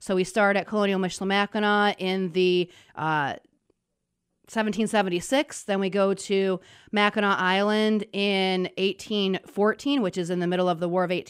so we start at colonial michilimackinac in the uh, 1776, then we go to Mackinac Island in 1814, which is in the middle of the War of